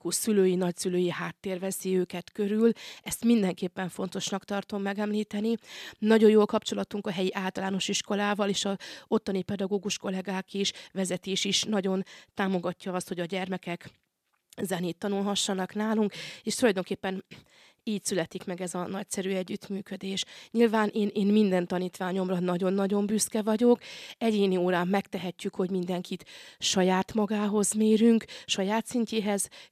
szülői, nagyszülői háttér veszi őket körül. Ezt mindenképpen fontosnak tartom megemlíteni. Nagyon jó a kapcsolatunk a helyi általános iskolával, és az ottani pedagógus kollégák is, vezetés is nagyon támogatja azt, hogy a gyermekek zenét tanulhassanak nálunk, és tulajdonképpen így születik meg ez a nagyszerű együttműködés. Nyilván én, én minden tanítványomra nagyon-nagyon büszke vagyok. Egyéni órán megtehetjük, hogy mindenkit saját magához mérünk, saját szintjéhez